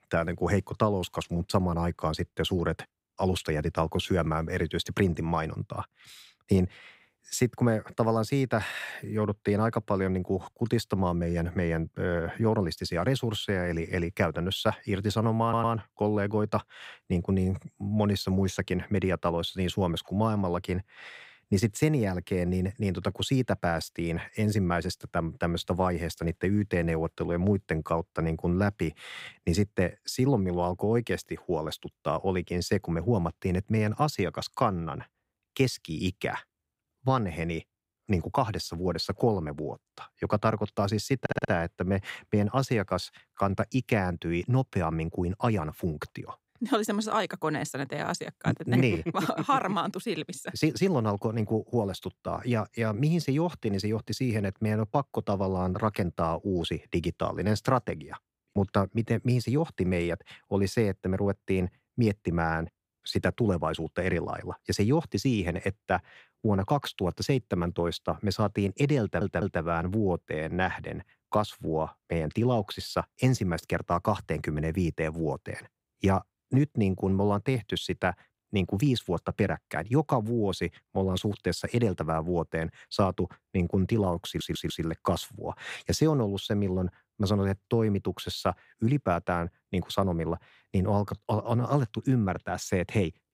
tämä niin kuin heikko talouskasvu, mutta samaan aikaan sitten suuret alustajätit alkoi syömään erityisesti printin mainontaa. Niin sitten kun me tavallaan siitä jouduttiin aika paljon niin kuin kutistamaan meidän, meidän, journalistisia resursseja, eli, eli käytännössä irtisanomaan kollegoita niin, kuin niin monissa muissakin mediataloissa niin Suomessa kuin maailmallakin, niin sitten sen jälkeen, niin, niin tota, kun siitä päästiin ensimmäisestä täm, tämmöistä vaiheesta niiden YT-neuvottelujen muiden kautta niin kun läpi, niin sitten silloin, milloin alkoi oikeasti huolestuttaa, olikin se, kun me huomattiin, että meidän asiakaskannan keski-ikä vanheni niin kahdessa vuodessa kolme vuotta, joka tarkoittaa siis sitä, että me, meidän asiakaskanta ikääntyi nopeammin kuin ajan funktio. Ne oli semmoisessa aikakoneessa ne teidän asiakkaat, että ne niin. harmaantui silmissä. Silloin alkoi huolestuttaa. Ja, ja mihin se johti, niin se johti siihen, että meidän on pakko tavallaan rakentaa uusi digitaalinen strategia. Mutta miten, mihin se johti meidät oli se, että me ruvettiin miettimään sitä tulevaisuutta eri lailla. Ja se johti siihen, että vuonna 2017 me saatiin edeltävään vuoteen nähden kasvua meidän tilauksissa ensimmäistä kertaa 25 vuoteen. Ja nyt niin kuin me ollaan tehty sitä niin kuin viisi vuotta peräkkäin. Joka vuosi me ollaan suhteessa edeltävään vuoteen saatu niin kuin tilauksille kasvua. Ja se on ollut se, milloin mä sanon, että toimituksessa ylipäätään niin kuin sanomilla, niin on alettu, on alettu ymmärtää se, että hei,